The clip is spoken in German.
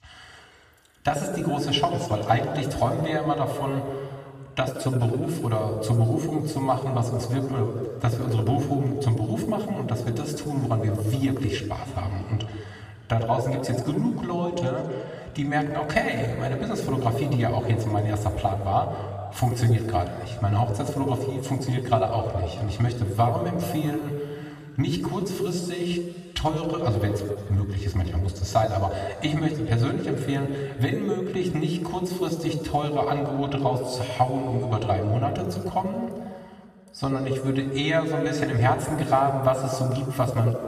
das ist die große Chance, weil eigentlich träumen wir ja immer davon, das zum Beruf oder zur Berufung zu machen, was uns wirklich oder dass wir unsere Berufung zum Beruf machen und dass wir das tun, woran wir wirklich Spaß haben. Und da draußen gibt es jetzt genug Leute, die merken: Okay, meine Businessfotografie, die ja auch jetzt mein erster Plan war, funktioniert gerade nicht. Meine Hochzeitsfotografie funktioniert gerade auch nicht. Und ich möchte warm empfehlen, nicht kurzfristig teure, also wenn es möglich ist, manchmal muss das sein, aber ich möchte persönlich empfehlen, wenn möglich, nicht kurzfristig teure Angebote rauszuhauen, um über drei Monate zu kommen, sondern ich würde eher so ein bisschen im Herzen graben, was es so gibt, was man